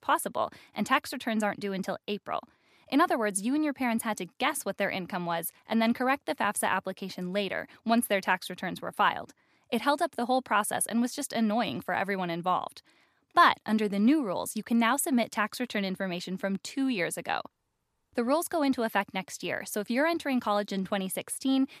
possible, and tax returns aren't due until April. In other words, you and your parents had to guess what their income was and then correct the FAFSA application later, once their tax returns were filed. It held up the whole process and was just annoying for everyone involved. But under the new rules, you can now submit tax return information from two years ago. The rules go into effect next year, so if you're entering college in 2016,